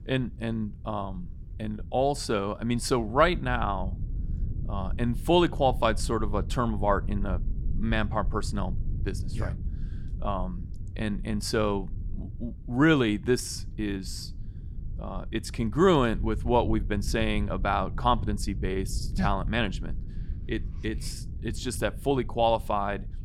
and and um and also i mean so right now uh, and fully qualified sort of a term of art in the manpower personnel business right yeah. um and and so w- really this is uh it's congruent with what we've been saying about competency based talent yeah. management it it's it's just that fully qualified